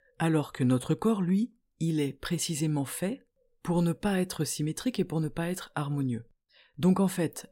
alors que notre corps, lui, il est précisément fait pour ne pas être symétrique et pour ne pas être harmonieux. Donc en fait,